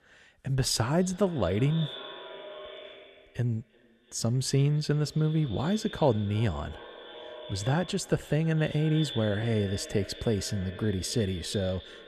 And besides the lighting in some scenes in this movie, why is it called neon? Was that just the thing in the 80s where hey, this takes place in the gritty city, so